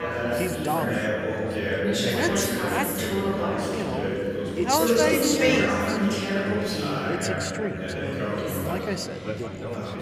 he's dominant. What? What you know, it's just extremes. Mean? It's extremes, and and like I said, the the